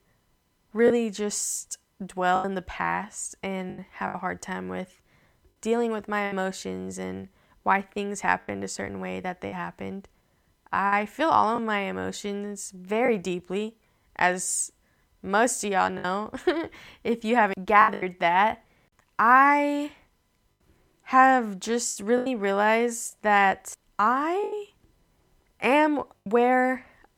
really just Dwell in the past and have a hard time with dealing with my emotions and why things happened a certain way that they happened. I feel all of my emotions very deeply, as most of y'all know, if you haven't gathered that. I have just really realized that I am where